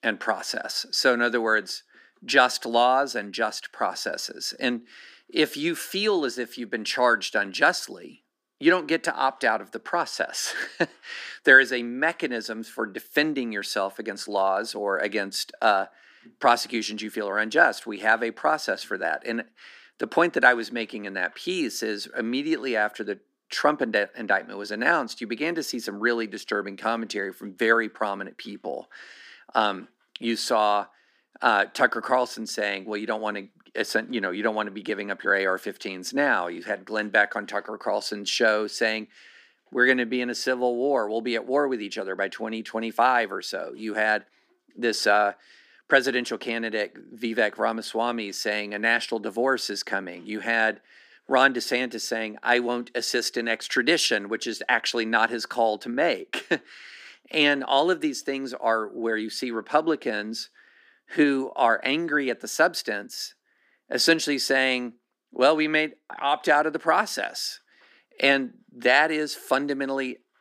and process. So, in other words, just laws and just processes. And if you feel as if you've been charged unjustly, you don't get to opt out of the process. there is a mechanism for defending yourself against laws or against uh, prosecutions you feel are unjust. We have a process for that, and the point that i was making in that piece is immediately after the trump indictment was announced you began to see some really disturbing commentary from very prominent people um, you saw uh, tucker carlson saying well you don't want to you know you don't want to be giving up your ar15s now you had glenn beck on tucker carlson's show saying we're going to be in a civil war we'll be at war with each other by 2025 or so you had this uh Presidential candidate Vivek Ramaswamy saying a national divorce is coming. You had Ron DeSantis saying, I won't assist in extradition, which is actually not his call to make. and all of these things are where you see Republicans who are angry at the substance essentially saying, Well, we may opt out of the process. And that is fundamentally